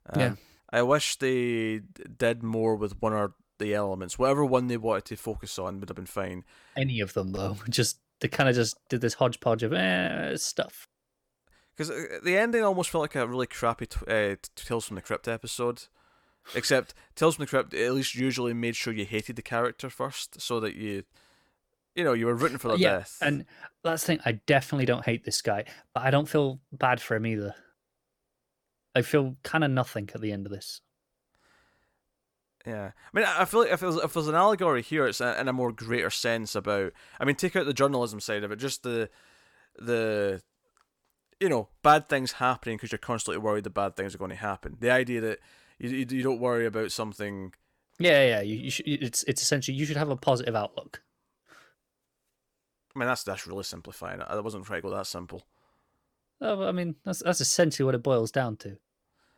Uh, yeah. I wish they did more with one or the elements. Whatever one they wanted to focus on would have been fine. Any of them though, just they kind of just did this hodgepodge of eh, stuff cuz the ending almost felt like a really crappy uh, Tales from the Crypt episode except Tales from the Crypt at least usually made sure you hated the character first so that you you know you were rooting for the uh, yeah. death. and that's the thing I definitely don't hate this guy but I don't feel bad for him either I feel kind of nothing at the end of this yeah, I mean, I feel like if there's if there's an allegory here, it's a, in a more greater sense about. I mean, take out the journalism side of it, just the, the, you know, bad things happening because you're constantly worried the bad things are going to happen. The idea that you you don't worry about something. Yeah, yeah, you, you should, It's it's essentially you should have a positive outlook. I mean, that's that's really simplifying. I wasn't quite well that simple. No, I mean, that's that's essentially what it boils down to.